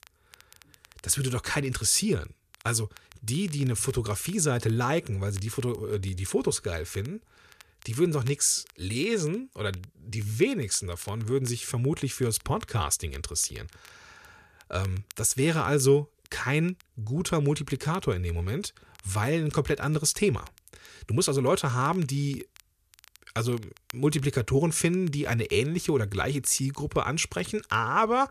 das würde doch keinen interessieren. Also die, die eine Fotografie-Seite liken, weil sie die, Foto, äh, die, die Fotos geil finden, die würden doch nichts lesen oder die wenigsten davon würden sich vermutlich fürs Podcasting interessieren. Das wäre also kein guter Multiplikator in dem Moment, weil ein komplett anderes Thema. Du musst also Leute haben, die also Multiplikatoren finden, die eine ähnliche oder gleiche Zielgruppe ansprechen, aber